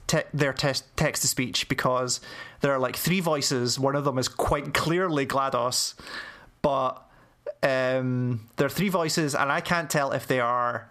te- their te- text text to speech because there are like three voices. One of them is quite clearly GLaDOS, but. Um, there are three voices, and I can't tell if they are